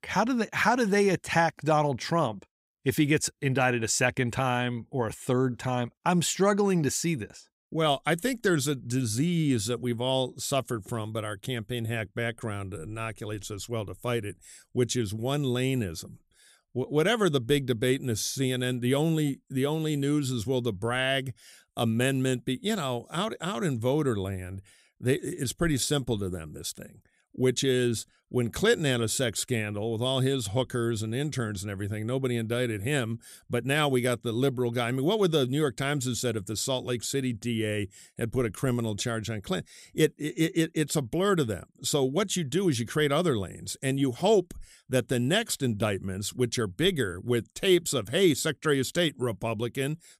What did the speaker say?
How do, they, how do they attack Donald Trump if he gets indicted a second time or a third time? I'm struggling to see this. Well, I think there's a disease that we've all suffered from, but our campaign hack background inoculates us well to fight it, which is one laneism. Whatever the big debate in the CNN, the only, the only news is will the brag Amendment be? You know, out, out in voter land, they, it's pretty simple to them, this thing. Which is when Clinton had a sex scandal with all his hookers and interns and everything, nobody indicted him. But now we got the liberal guy. I mean, what would the New York Times have said if the Salt Lake City DA had put a criminal charge on Clinton? It, it, it, it's a blur to them. So what you do is you create other lanes and you hope that the next indictments, which are bigger with tapes of, hey, Secretary of State, Republican,